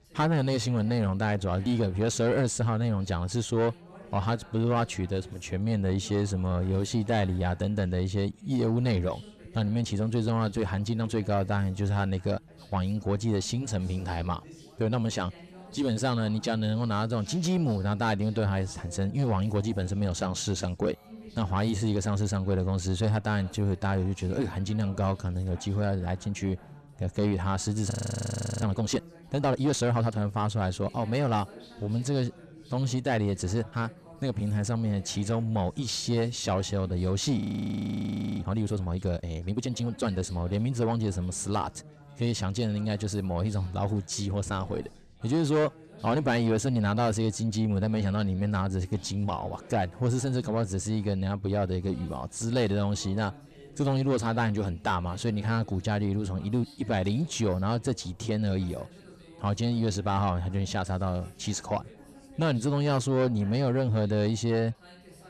它那个那个新闻内容，大概主要第一个，比如十二二十4号内容讲的是说，哦，它不是说他取得什么全面的一些什么游戏代理啊等等的一些业务内容。那里面其中最重要的、最含金量最高的，当然就是它那个网银国际的新城平台嘛。对，那我们想。基本上呢，你只要能够拿到这种金鸡母，然后大家一定会对它产生，因为网易国际本身没有上市上柜，那华谊是一个上市上柜的公司，所以它当然就会大家也就觉得，哎，含金量高，可能有机会要来进去给给，给予它实质上的贡献。但是到了一月十二号，它突然发出来说，哦，没有啦，我们这个东西代理的只是它那个平台上面的其中某一些小小的游戏，好、哦，例如说什么一个，哎，名不见经传赚的什么，连名字忘记的什么 slot，可以想见的应该就是某一种老虎机或上回的。也就是说，哦，你本来以为是你拿到的是一个金鸡母，但没想到里面拿着一个金毛啊，干，或是甚至搞不好只是一个人家不要的一个羽毛之类的东西，那这东西落差当然就很大嘛。所以你看它股价就一路从一路一百零九，然后这几天而已哦。好，今天一月十八号，它就能下杀到七十块。那你这东西要说你没有任何的一些